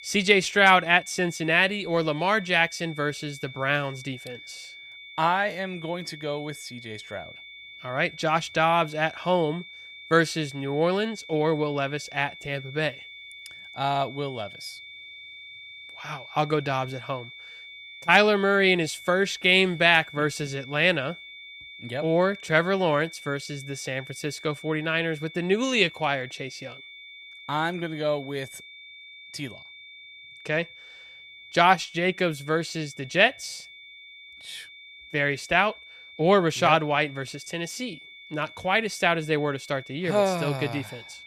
CJ Stroud at Cincinnati or Lamar Jackson versus the Browns defense? I am going to go with CJ Stroud. All right. Josh Dobbs at home versus New Orleans or Will Levis at Tampa Bay. Uh Will Levis. Wow. I'll go Dobbs at home. Tyler Murray in his first game back versus Atlanta. Yep. Or Trevor Lawrence versus the San Francisco 49ers with the newly acquired Chase Young. I'm going to go with T Law. Okay, Josh Jacobs versus the Jets, very stout. Or Rashad yep. White versus Tennessee, not quite as stout as they were to start the year, but still good defense.